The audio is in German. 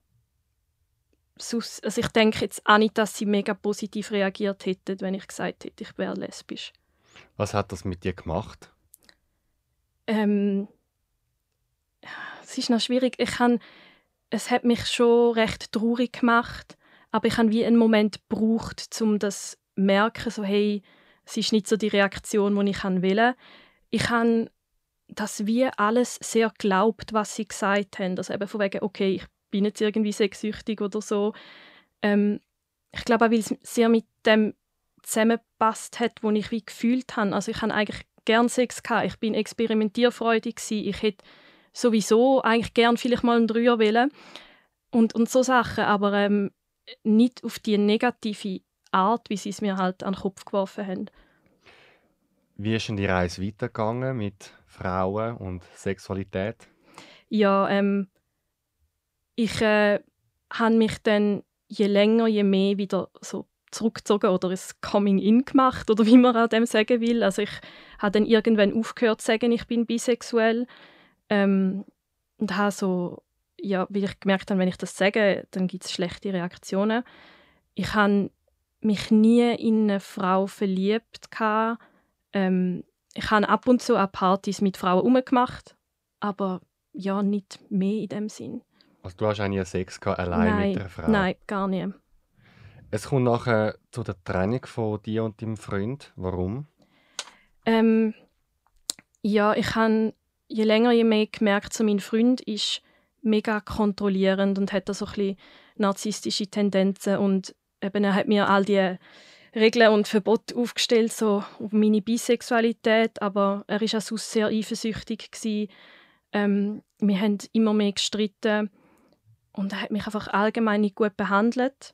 Also ich denke jetzt auch nicht dass sie mega positiv reagiert hätten wenn ich gesagt hätte ich wäre lesbisch was hat das mit dir gemacht es ähm, ist noch schwierig ich habe, es hat mich schon recht traurig gemacht aber ich habe wie einen Moment gebraucht zum das zu merken so es hey, ist nicht so die Reaktion die ich an will ich habe dass wir alles sehr glaubt was sie gesagt haben das also bin jetzt irgendwie sexsüchtig oder so. Ähm, ich glaube auch, weil es sehr mit dem zusammenpasst hat, wo ich wie gefühlt habe. Also ich habe eigentlich gern Sex gehabt. Ich bin experimentierfreudig Ich hätte sowieso eigentlich gern vielleicht mal einen Rührer und, und so Sachen, aber ähm, nicht auf die negative Art, wie sie es mir halt an den Kopf geworfen haben. Wie ist denn die Reise weitergegangen mit Frauen und Sexualität? Ja. Ähm ich äh, habe mich dann je länger, je mehr wieder so zurückgezogen oder es coming in gemacht oder wie man an dem sagen will. Also ich habe dann irgendwann aufgehört zu sagen, ich bin bisexuell ähm, und habe so ja, wie ich gemerkt habe, wenn ich das sage, dann gibt es schlechte Reaktionen. Ich habe mich nie in eine Frau verliebt ähm, Ich habe ab und zu a Partys mit Frauen umgemacht, aber ja, nicht mehr in dem Sinn. Also du hast eigentlich Sex alleine mit einer Frau? Nein, gar nicht. Es kommt nachher zu der Trennung von dir und dem Freund. Warum? Ähm, ja, ich habe je länger je mehr gemerkt, dass mein Freund ist mega kontrollierend und hat so ein bisschen narzisstische Tendenzen und eben, er hat mir all diese Regeln und Verbote aufgestellt so auf meine Bisexualität, aber er ist auch sonst sehr eifersüchtig ähm, Wir haben immer mehr gestritten. Und er hat mich einfach allgemein nicht gut behandelt.